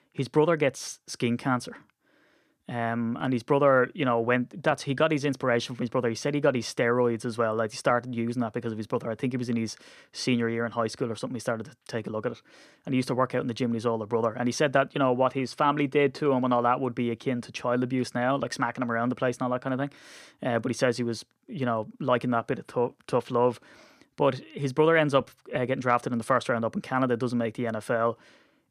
his brother gets skin cancer. um, And his brother, you know, went, that's, he got his inspiration from his brother. He said he got his steroids as well, like he started using that because of his brother. I think he was in his senior year in high school or something. He started to take a look at it. And he used to work out in the gym with his older brother. And he said that, you know, what his family did to him and all that would be akin to child abuse now, like smacking him around the place and all that kind of thing. Uh, but he says he was, you know, liking that bit of tough, tough love. But his brother ends up uh, getting drafted in the first round up in Canada, doesn't make the NFL.